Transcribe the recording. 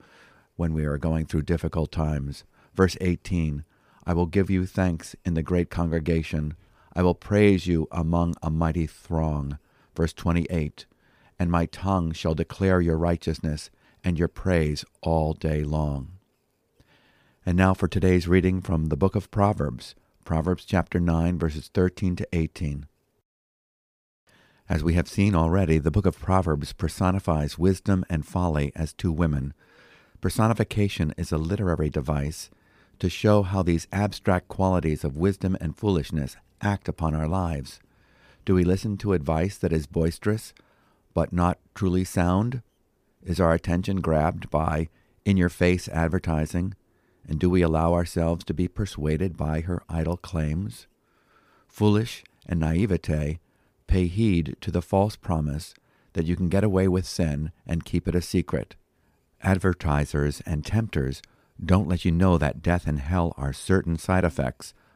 when we are going through difficult times. Verse 18 I will give you thanks in the great congregation, I will praise you among a mighty throng. Verse 28 And my tongue shall declare your righteousness and your praise all day long and now for today's reading from the book of proverbs proverbs chapter 9 verses 13 to 18 as we have seen already the book of proverbs personifies wisdom and folly as two women personification is a literary device to show how these abstract qualities of wisdom and foolishness act upon our lives do we listen to advice that is boisterous but not truly sound is our attention grabbed by in your face advertising? And do we allow ourselves to be persuaded by her idle claims? Foolish and naivete pay heed to the false promise that you can get away with sin and keep it a secret. Advertisers and tempters don't let you know that death and hell are certain side effects